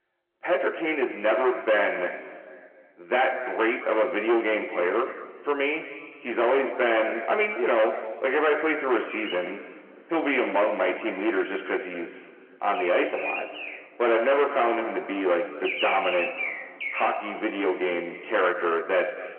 Patrick Kane has never been that great of a video game player for me he's always been I mean you know like if I play through a season he'll be among my team leaders just because he's on the ice a lot. But I've never found him to be like the dominant hockey video game character that